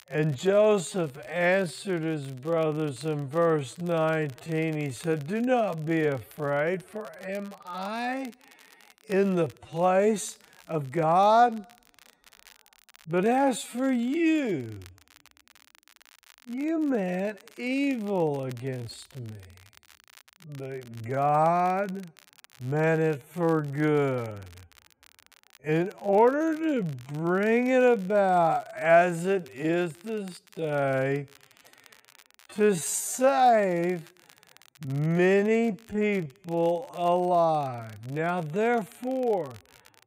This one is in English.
And Joseph answered his brothers in verse 19 he said, Do not be afraid, for am I In the place of God. But as for you, you meant evil against me. But God meant it for good, in order to bring it about as it is this day, to save many people alive. Now therefore,